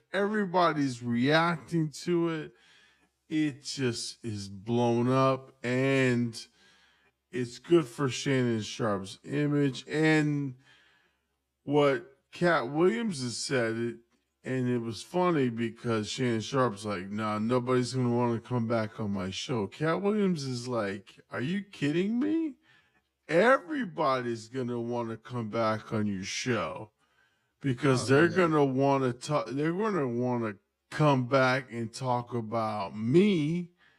everybody's reacting to it. It just is blown up, and it's good for Shannon Sharp's image and what Cat Williams has said. It, and it was funny because Shannon Sharp's like, No, nah, nobody's gonna wanna come back on my show. Cat Williams is like, Are you kidding me? Everybody's gonna wanna come back on your show because oh, they're yeah. gonna wanna talk. They're gonna wanna come back and talk about me